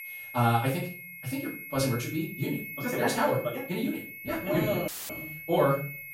uh, i think I think your buzz and word should be union i was going to say where's power out, but yeah in a union yeah yeah. yeah. or